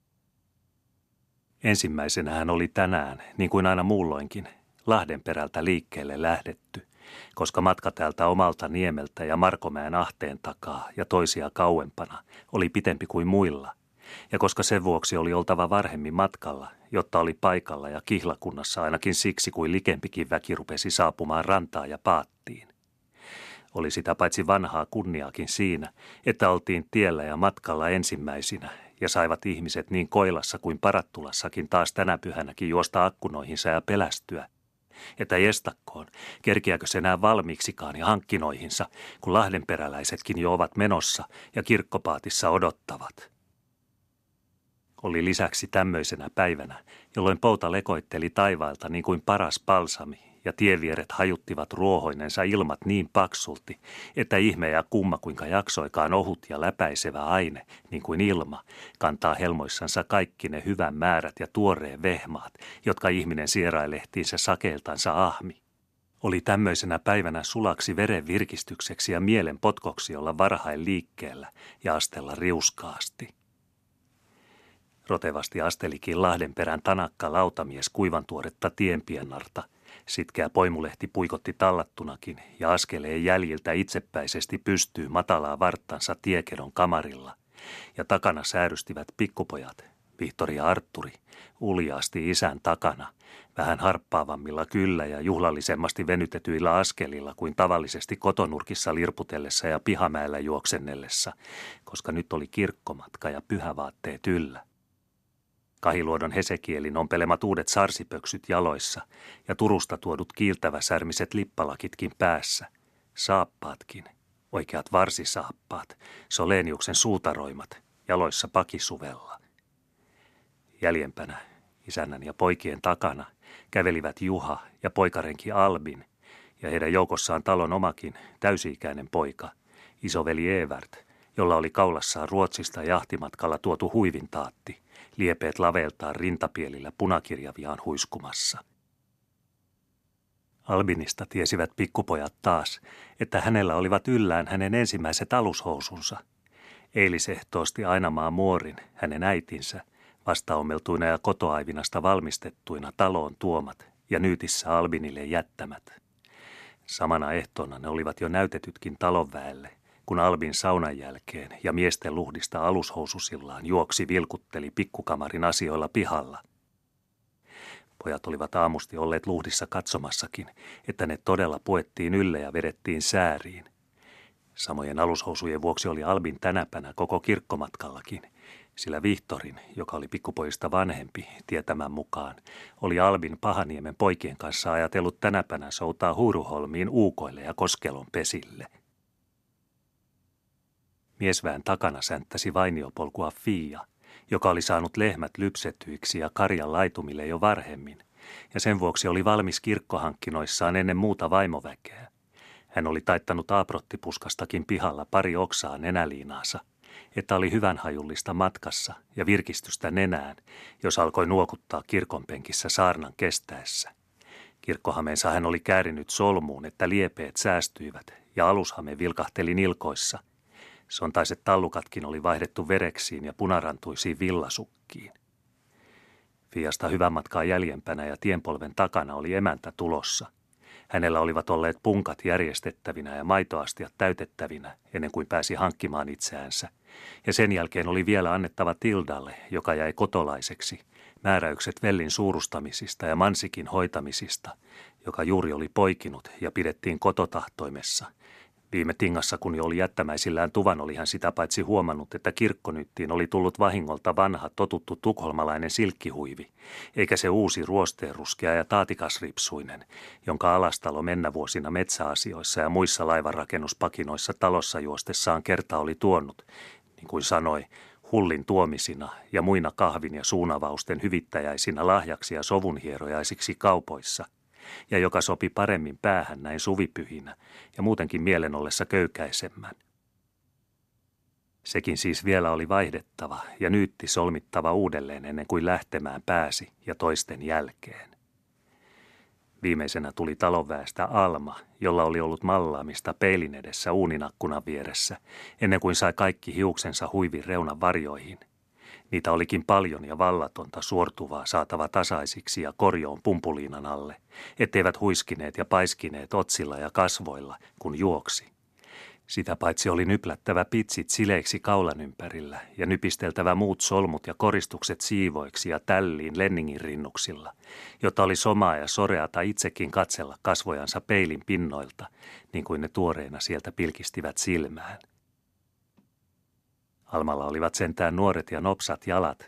Ensimmäisenä hän oli tänään, niin kuin aina muulloinkin, Lahden perältä liikkeelle lähdetty, koska matka täältä omalta niemeltä ja Markomäen ahteen takaa ja toisia kauempana oli pitempi kuin muilla – ja koska sen vuoksi oli oltava varhemmin matkalla, jotta oli paikalla ja kihlakunnassa ainakin siksi, kuin likempikin väki rupesi saapumaan rantaa ja paattiin. Oli sitä paitsi vanhaa kunniaakin siinä, että oltiin tiellä ja matkalla ensimmäisinä ja saivat ihmiset niin koilassa kuin parattulassakin taas tänä pyhänäkin juosta akkunoihinsa ja pelästyä. Että jestakkoon, kerkiäkö se enää valmiiksikaan ja hankkinoihinsa, kun lahdenperäläisetkin jo ovat menossa ja kirkkopaatissa odottavat oli lisäksi tämmöisenä päivänä, jolloin pouta lekoitteli taivaalta niin kuin paras palsami, ja tievieret hajuttivat ruohoinensa ilmat niin paksulti, että ihme ja kumma kuinka jaksoikaan ohut ja läpäisevä aine, niin kuin ilma, kantaa helmoissansa kaikki ne hyvän määrät ja tuoreen vehmaat, jotka ihminen sierailehtiinsä sakeltansa ahmi. Oli tämmöisenä päivänä sulaksi veren virkistykseksi ja mielen potkoksi olla varhain liikkeellä ja astella riuskaasti rotevasti astelikin lahden perän tanakka lautamies kuivan tuoretta pienarta, Sitkää poimulehti puikotti tallattunakin ja askelee jäljiltä itsepäisesti pystyy matalaa varttansa tiekedon kamarilla. Ja takana säärystivät pikkupojat, Vihtori ja Artturi, uljaasti isän takana, vähän harppaavammilla kyllä ja juhlallisemmasti venytetyillä askelilla kuin tavallisesti kotonurkissa lirputellessa ja pihamäellä juoksennellessa, koska nyt oli kirkkomatka ja pyhävaatteet yllä kahiluodon hesekielin pelemat uudet sarsipöksyt jaloissa ja turusta tuodut kiiltävä särmiset lippalakitkin päässä, saappaatkin, oikeat varsisaappaat, soleniuksen suutaroimat jaloissa pakisuvella. Jäljempänä isännän ja poikien takana kävelivät Juha ja poikarenki Albin ja heidän joukossaan talon omakin täysiikäinen poika, isoveli Evert, jolla oli kaulassaan Ruotsista jahtimatkalla tuotu huivintaatti, liepeet laveltaa rintapielillä punakirjaviaan huiskumassa. Albinista tiesivät pikkupojat taas, että hänellä olivat yllään hänen ensimmäiset alushousunsa. se aina aina muorin hänen äitinsä, vasta ja kotoaivinasta valmistettuina taloon tuomat ja nyytissä Albinille jättämät. Samana ehtona ne olivat jo näytetytkin talonväelle, kun Albin saunan jälkeen ja miesten luhdista alushoususillaan juoksi vilkutteli pikkukamarin asioilla pihalla. Pojat olivat aamusti olleet luhdissa katsomassakin, että ne todella puettiin ylle ja vedettiin sääriin. Samojen alushousujen vuoksi oli Albin tänäpänä koko kirkkomatkallakin, sillä Vihtorin, joka oli pikkupoista vanhempi, tietämän mukaan, oli Albin Pahaniemen poikien kanssa ajatellut tänäpänä soutaa Huuruholmiin uukoille ja Koskelon pesille miesväen takana sänttäsi vainiopolkua Fia, joka oli saanut lehmät lypsetyiksi ja karjan laitumille jo varhemmin, ja sen vuoksi oli valmis kirkkohankkinoissaan ennen muuta vaimoväkeä. Hän oli taittanut aaprottipuskastakin pihalla pari oksaa nenäliinaansa, että oli hyvän hajullista matkassa ja virkistystä nenään, jos alkoi nuokuttaa kirkonpenkissä saarnan kestäessä. Kirkkohameensa hän oli käärinyt solmuun, että liepeet säästyivät, ja alushame vilkahteli nilkoissa – Sontaiset tallukatkin oli vaihdettu vereksiin ja punarantuisiin villasukkiin. Fiasta hyvän matkaa jäljempänä ja tienpolven takana oli emäntä tulossa. Hänellä olivat olleet punkat järjestettävinä ja maitoastiat täytettävinä ennen kuin pääsi hankkimaan itseänsä. Ja sen jälkeen oli vielä annettava Tildalle, joka jäi kotolaiseksi, määräykset vellin suurustamisista ja mansikin hoitamisista, joka juuri oli poikinut ja pidettiin kototahtoimessa – Viime tingassa, kun jo oli jättämäisillään tuvan, olihan sitä paitsi huomannut, että kirkkonyttiin oli tullut vahingolta vanha, totuttu tukholmalainen silkkihuivi, eikä se uusi ruosteeruskea ja taatikasripsuinen, jonka alastalo mennä vuosina metsäasioissa ja muissa laivanrakennuspakinoissa talossa juostessaan kerta oli tuonut, niin kuin sanoi, hullin tuomisina ja muina kahvin ja suunavausten hyvittäjäisinä lahjaksi ja sovunhierojaisiksi kaupoissa, ja joka sopi paremmin päähän näin suvipyhinä ja muutenkin mielen ollessa köykäisemmän. Sekin siis vielä oli vaihdettava ja nyytti solmittava uudelleen ennen kuin lähtemään pääsi ja toisten jälkeen. Viimeisenä tuli talonväestä Alma, jolla oli ollut mallaamista peilin edessä uuninakkuna vieressä, ennen kuin sai kaikki hiuksensa huivin reunan varjoihin Niitä olikin paljon ja vallatonta suortuvaa saatava tasaisiksi ja korjoon pumpuliinan alle, etteivät huiskineet ja paiskineet otsilla ja kasvoilla, kun juoksi. Sitä paitsi oli nyplättävä pitsit sileiksi kaulan ympärillä ja nypisteltävä muut solmut ja koristukset siivoiksi ja tälliin lenningin rinnuksilla, jota oli somaa ja soreata itsekin katsella kasvojansa peilin pinnoilta, niin kuin ne tuoreena sieltä pilkistivät silmään. Almalla olivat sentään nuoret ja nopsat jalat,